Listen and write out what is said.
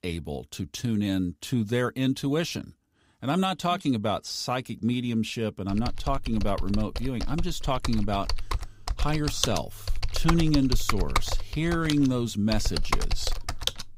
able to tune in to their intuition and i'm not talking about psychic mediumship and i'm not talking about remote viewing i'm just talking about higher self tuning into source hearing those messages